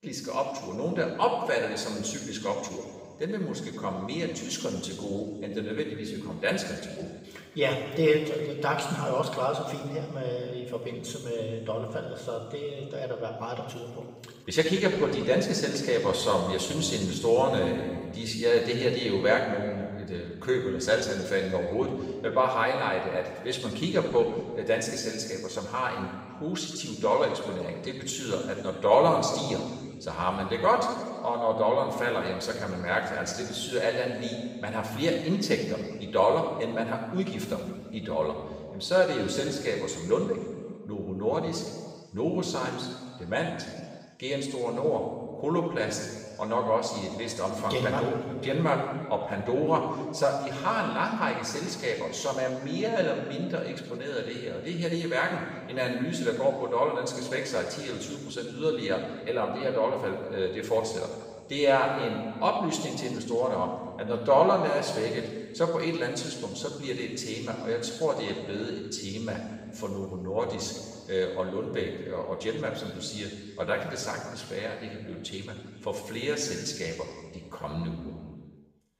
optur. Nogen, der opfatter det som en cyklisk optur, den vil måske komme mere tyskerne til gode, end den nødvendigvis vil komme danskerne til gode. Ja, det, Daxen har jo også klaret sig fint her med, i forbindelse med dollarfaldet, så det, der er der meget, der tyder på. Hvis jeg kigger på de danske selskaber, som jeg synes, at investorerne... De, ja, det her det er jo hverken nogen køb- eller salgsanbefaling overhovedet. Jeg vil bare highlighte, at hvis man kigger på danske selskaber, som har en positiv dollareksponering, det betyder, at når dollaren stiger, så har man det godt, og når dollaren falder, jamen, så kan man mærke det. Altså, det betyder alt andet lige, at man har flere indtægter i dollar, end man har udgifter i dollar. Jamen, så er det jo selskaber som Lundbæk, Novo Nordisk, Novo Sims, GN Store Nord, Koloplast, og nok også i et vist omfang Pandora, og Pandora. Så vi har en lang række selskaber, som er mere eller mindre eksponeret af det her. Og det her, det er hverken en analyse, der går på, at dollaren skal svække sig i 10 eller 20 procent yderligere, eller om det her dollarfald, det fortsætter. Det er en oplysning til investorerne om, at når dollaren er svækket, så på et eller andet tidspunkt, så bliver det et tema, og jeg tror, det er blevet et tema for Novo Nordisk og Lundbæk og Genmap, som du siger, og der kan det sagtens være, at det kan blive et tema for flere selskaber de kommende uger.